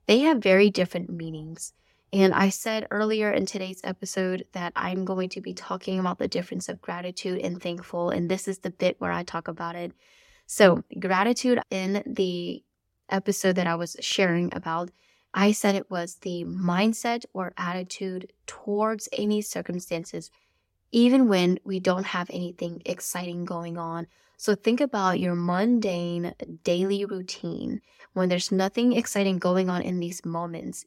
they have very different meanings. And I said earlier in today's episode that I'm going to be talking about the difference of gratitude and thankful. And this is the bit where I talk about it. So, gratitude in the episode that I was sharing about, I said it was the mindset or attitude towards any circumstances. Even when we don't have anything exciting going on. So, think about your mundane daily routine. When there's nothing exciting going on in these moments,